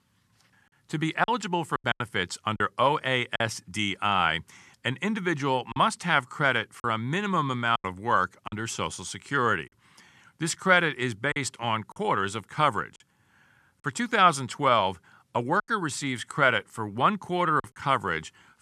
To be eligible for benefits under OASDI, an individual must have credit for a minimum amount of work under Social Security. This credit is based on quarters of coverage. For 2012, a worker receives credit for one quarter of coverage